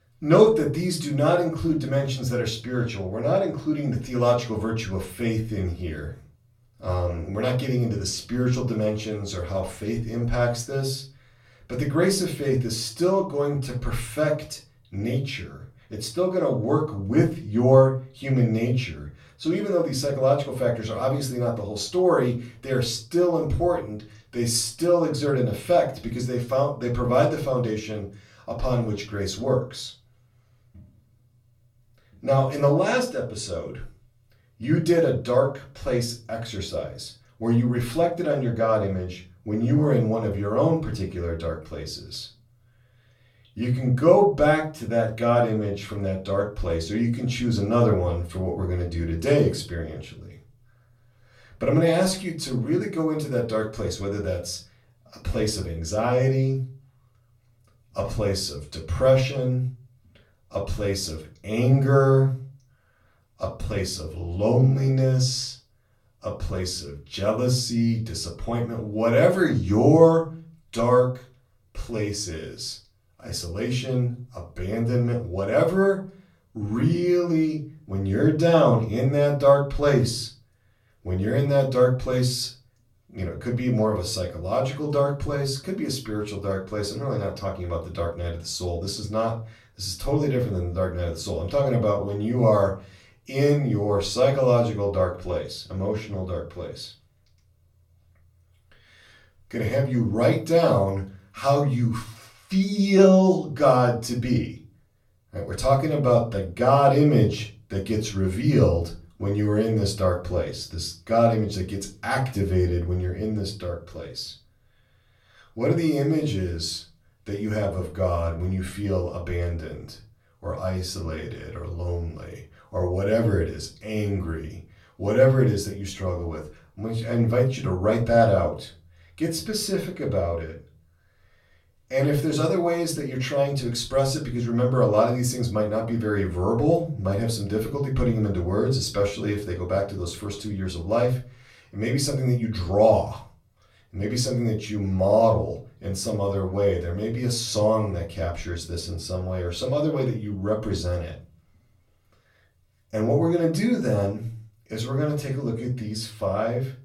Note that these do not include dimensions that are spiritual. We're not including the theological virtue of faith in here. Um, we're not getting into the spiritual dimensions or how faith impacts this. But the grace of faith is still going to perfect nature. It's still going to work with your human nature. So, even though these psychological factors are obviously not the whole story, they are still important. They still exert an effect because they, found, they provide the foundation upon which grace works. Now, in the last episode, you did a dark place exercise where you reflected on your God image. When you were in one of your own particular dark places, you can go back to that God image from that dark place, or you can choose another one for what we're going to do today experientially. But I'm going to ask you to really go into that dark place, whether that's a place of anxiety, a place of depression, a place of anger, a place of loneliness. A place of jealousy, disappointment, whatever your dark place is, isolation, abandonment, whatever really, when you're down in that dark place, when you're in that dark place, you know, it could be more of a psychological dark place, could be a spiritual dark place. I'm really not talking about the dark night of the soul. This is not, this is totally different than the dark night of the soul. I'm talking about when you are. In your psychological dark place, emotional dark place. I'm going to have you write down how you feel God to be. Right, we're talking about the God image that gets revealed when you're in this dark place, this God image that gets activated when you're in this dark place. What are the images that you have of God when you feel abandoned? Or isolated or lonely or whatever it is, angry, whatever it is that you struggle with. To, I invite you to write that out. Get specific about it. And if there's other ways that you're trying to express it, because remember, a lot of these things might not be very verbal, might have some difficulty putting them into words, especially if they go back to those first two years of life. It may be something that you draw, it may be something that you model. In some other way. There may be a song that captures this in some way or some other way that you represent it. And what we're going to do then is we're going to take a look at these five